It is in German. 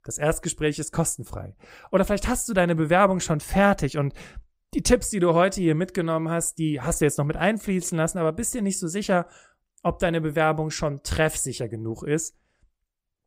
das Erstgespräch ist kostenfrei. Oder vielleicht hast du deine Bewerbung schon fertig und die Tipps, die du heute hier mitgenommen hast, die hast du jetzt noch mit einfließen lassen, aber bist dir nicht so sicher, ob deine Bewerbung schon treffsicher genug ist?